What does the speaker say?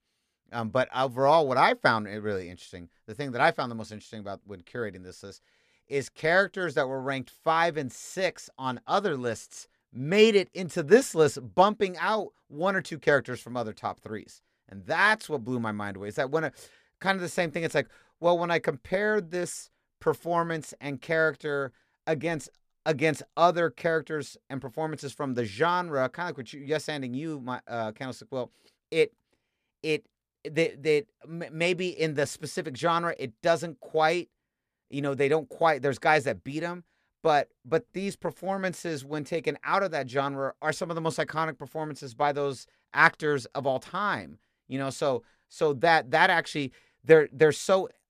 Um, but overall, what I found really interesting. The thing that I found the most interesting about when curating this list is characters that were ranked five and six on other lists made it into this list, bumping out one or two characters from other top threes. And that's what blew my mind away. Is that when it, kind of the same thing? It's like well, when I compared this performance and character against against other characters and performances from the genre kind of like which you yes and you my uh, candlestick will it it that maybe in the specific genre it doesn't quite you know they don't quite there's guys that beat them but but these performances when taken out of that genre are some of the most iconic performances by those actors of all time you know so so that that actually they're they're so